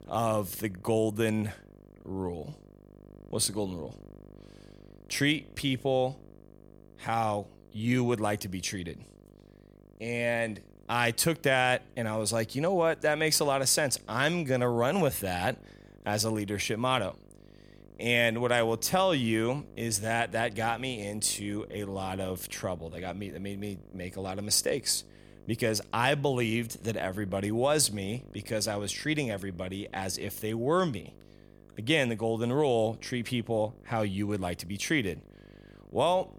of the golden rule. What's the golden rule? treat people how you would like to be treated and i took that and i was like you know what that makes a lot of sense i'm going to run with that as a leadership motto and what i will tell you is that that got me into a lot of trouble that got me that made me make a lot of mistakes because i believed that everybody was me because i was treating everybody as if they were me Again, the golden rule treat people how you would like to be treated. Well,